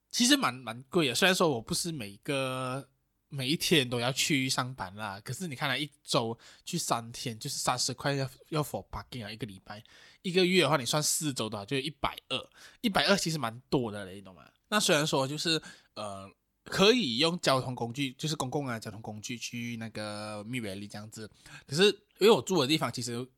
其实蛮蛮贵的，虽然说我不是每一个。每一天都要去上班啦，可是你看，来一周去三天，就是三十块要要 for p a r k i n g 啊，一个礼拜，一个月的话，你算四周的话，就一百二，一百二其实蛮多的了，你懂吗？那虽然说就是呃，可以用交通工具，就是公共啊交通工具去那个蜜月里这样子，可是因为我住的地方其实